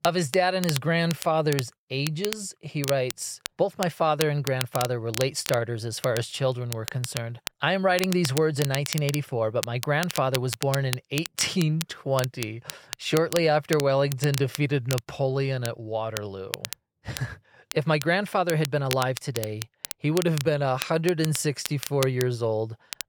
Of his dad and his grandfather's ages, he writes, "Both my father and grandfather were late starters as far as children were concerned." I am writing these words in 1984, but my grandfather was born in 1820, shortly after Wellington defeated Napoleon at Waterloo. if my grandfather had been alive today, he would have been 164 years old.